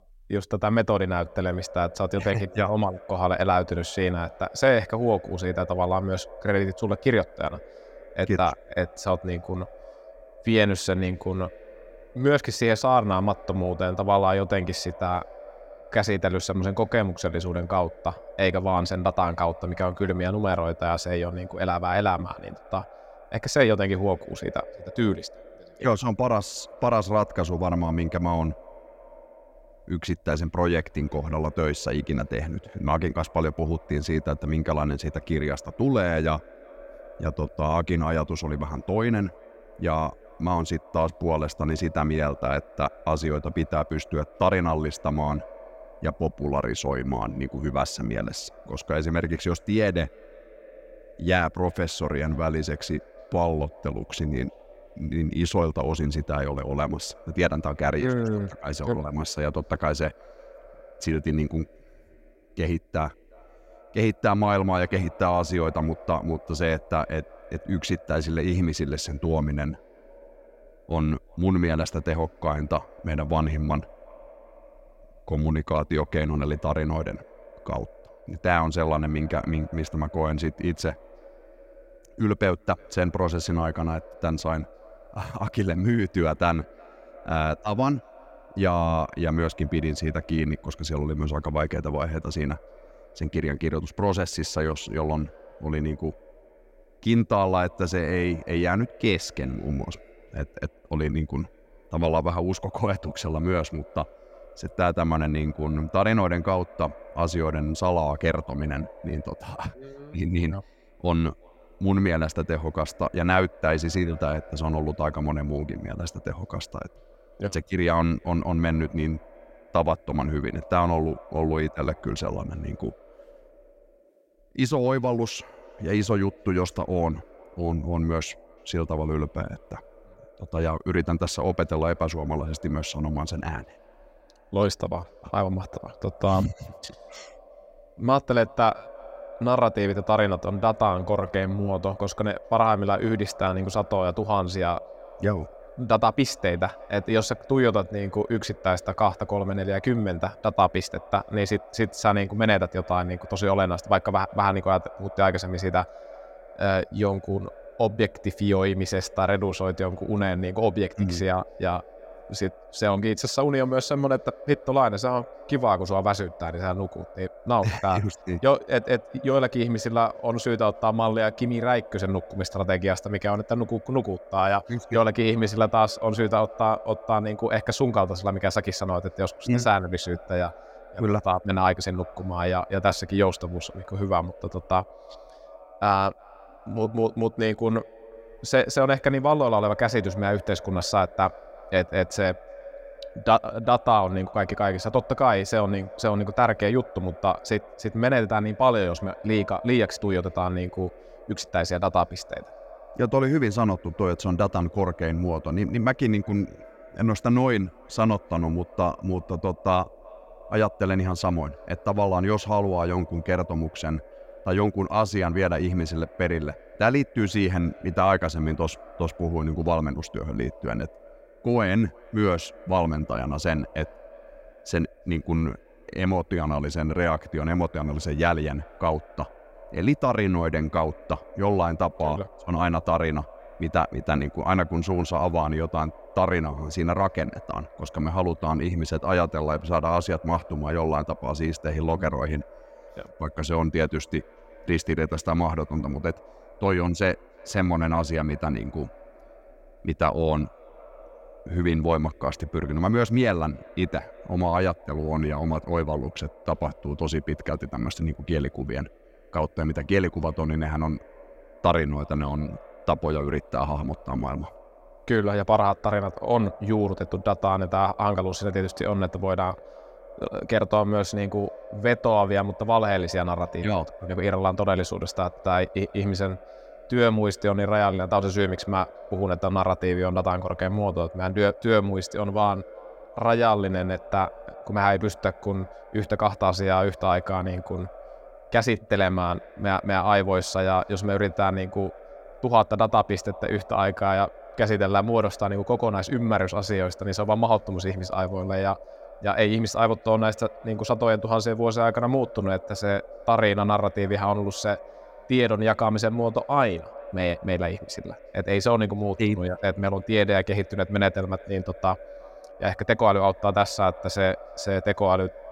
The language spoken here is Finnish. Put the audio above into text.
just tätä metodinäyttelemistä, että sä oot jotenkin omalle kohdalle eläytynyt siinä, että se ehkä huokuu siitä tavallaan myös krediitit sulle kirjoittajana, että, Kiitos. että sä oot niin kuin vienyt sen niin kuin myöskin siihen saarnaamattomuuteen tavallaan jotenkin sitä käsitellyt semmoisen kokemuksellisuuden kautta, eikä vaan sen datan kautta, mikä on kylmiä numeroita ja se ei ole niin kuin elävää elämää, niin tota, ehkä se jotenkin huokuu siitä, siitä tyylistä. Se Joo, se on paras, paras ratkaisu varmaan, minkä mä oon yksittäisen projektin kohdalla töissä ikinä tehnyt. Maakin kanssa paljon puhuttiin siitä, että minkälainen siitä kirjasta tulee, ja, ja tota, Akin ajatus oli vähän toinen, ja mä oon sitten taas puolestani sitä mieltä, että asioita pitää pystyä tarinallistamaan ja popularisoimaan niin kuin hyvässä mielessä. Koska esimerkiksi jos tiede jää professorien väliseksi pallotteluksi, niin niin isoilta osin sitä ei ole olemassa. Mä tiedän, tämä mm. on kärjyys, olemassa ja totta kai se silti niin kuin kehittää kehittää maailmaa ja kehittää asioita, mutta, mutta se, että et, et yksittäisille ihmisille sen tuominen on mun mielestä tehokkainta meidän vanhimman kommunikaatiokeinon eli tarinoiden kautta. Tämä on sellainen, minkä, mistä mä koen sit itse ylpeyttä sen prosessin aikana, että tämän sain Akille myytyä tämän ää, tavan ja, ja, myöskin pidin siitä kiinni, koska siellä oli myös aika vaikeita vaiheita siinä sen kirjan kirjoitusprosessissa, jos, jolloin oli niin kintaalla, että se ei, ei jäänyt kesken muun muassa. Et, et oli niinku tavallaan vähän uskokoetuksella myös, mutta tämä tämmöinen niin tarinoiden kautta asioiden salaa kertominen niin tota, niin, niin on, mun mielestä tehokasta ja näyttäisi siltä, että se on ollut aika monen muunkin mielestä tehokasta, että Joo. se kirja on, on, on mennyt niin tavattoman hyvin, tämä on ollut, ollut itselle kyllä sellainen niin kuin, iso oivallus ja iso juttu, josta on, on, on myös sillä tavalla ylpeä, että, tota, ja yritän tässä opetella epäsuomalaisesti myös sanomaan sen ääneen. Loistavaa, aivan mahtavaa. Tuota, mä ajattelen, että narratiivit ja tarinat on dataan korkein muoto, koska ne parhaimmillaan yhdistää niin kuin satoja tuhansia Yo. datapisteitä, että jos sä tuijotat niin kuin yksittäistä 2, kolme, neljä kymmentä datapistettä, niin sit, sit sä niin kuin menetät jotain niin kuin tosi olennaista, vaikka vähän, vähän niin kuin puhuttiin aikaisemmin siitä äh, jonkun objektifioimisesta, redusoit jonkun unen niin objektiksi mm. ja, ja sit se onkin itse asiassa, union myös semmoinen, että vittu se on Kiva kun sua väsyttää, niin nukut. Niin jo, et, et, joillakin ihmisillä on syytä ottaa mallia Kimi Räikkösen nukkumistrategiasta, mikä on, että nuku, nukuttaa. Ja Justi. Joillakin ihmisillä taas on syytä ottaa, ottaa, ottaa niin kuin ehkä sun kaltaisella, mikä säkin sanoit, että joskus sitä mm. säännöllisyyttä ja, ja taas tota, mennä aikaisin nukkumaan. Ja, ja tässäkin joustavuus on niin kuin hyvä. Mutta tota, ää, mut, mut, mut, niin kuin, se, se, on ehkä niin valloilla oleva käsitys meidän yhteiskunnassa, että et, et, se Da- data on niin kuin kaikki kaikissa. Totta kai se on, niin, se on niin kuin tärkeä juttu, mutta sitten sit menetetään niin paljon, jos me liika, liiaksi tuijotetaan niin kuin yksittäisiä datapisteitä. Ja tuo oli hyvin sanottu tuo, että se on datan korkein muoto. Niin, niin mäkin niin en ole sitä noin sanottanut, mutta, mutta tota, ajattelen ihan samoin. Että tavallaan jos haluaa jonkun kertomuksen tai jonkun asian viedä ihmisille perille, Tämä liittyy siihen, mitä aikaisemmin tuossa puhuin niin valmennustyöhön liittyen, että Koen myös valmentajana sen, että sen niin kuin emotionaalisen reaktion, emotionaalisen jäljen kautta, eli tarinoiden kautta, jollain tapaa on aina tarina, mitä, mitä niin kuin aina kun suunsa avaan, niin jotain tarinaa siinä rakennetaan, koska me halutaan ihmiset ajatella ja saada asiat mahtumaan jollain tapaa siisteihin lokeroihin, Joo. vaikka se on tietysti ristiriidasta mahdotonta, mutta et toi on se semmoinen asia, mitä niin kuin, mitä on hyvin voimakkaasti pyrkinyt. Mä myös miellän itse, oma ajattelu on ja omat oivallukset tapahtuu tosi pitkälti tämmöisten niin kielikuvien kautta ja mitä kielikuvat on, niin nehän on tarinoita, ne on tapoja yrittää hahmottaa maailmaa. Kyllä ja parhaat tarinat on juurtettu dataan ja tämä hankaluus siinä tietysti on, että voidaan kertoa myös niin kuin vetoavia, mutta valheellisia narratiiveja niin todellisuudesta, että ihmisen työmuisti on niin rajallinen. Tämä on se syy, miksi mä puhun, että narratiivi on datan korkein muoto. Että työ, työmuisti on vaan rajallinen, että kun mehän ei pystytä kun yhtä kahta asiaa yhtä aikaa niin kuin käsittelemään meidän, me aivoissa. Ja jos me yritetään niin kuin tuhatta datapistettä yhtä aikaa ja käsitellään muodostaa niin kokonaisymmärrys asioista, niin se on vain mahdottomuus ihmisaivoille. Ja, ja ei ihmisaivotto on näistä niin kuin satojen tuhansien vuosien aikana muuttunut, että se tarina, narratiivihan on ollut se, tiedon jakamisen muoto aina mei- meillä ihmisillä, et ei se ole niin muuttunut. Ei. Ja et meillä on tiede ja kehittyneet menetelmät, niin tota, ja ehkä tekoäly auttaa tässä, että se, se tekoäly